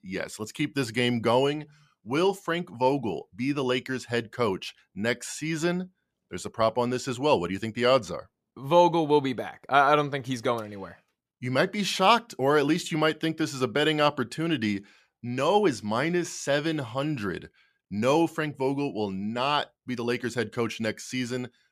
yes. Let's keep this game going. Will Frank Vogel be the Lakers head coach next season? There's a prop on this as well. What do you think the odds are? Vogel will be back. I don't think he's going anywhere. You might be shocked, or at least you might think this is a betting opportunity. No is minus 700. No, Frank Vogel will not be the Lakers head coach next season,